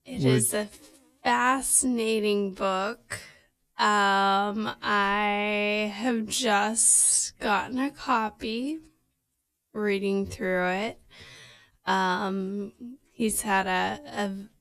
With- is a fascinating book. Um, I have just gotten a copy reading through it. Um, he's had a, a,